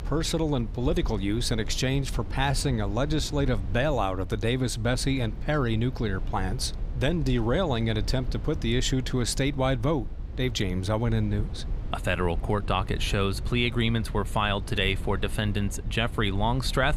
personal and political use in exchange for passing a legislative bailout of the davis-bessie and perry nuclear plants then derailing an attempt to put the issue to a statewide vote dave james i went in news a federal court docket shows plea agreements were filed today for defendants jeffrey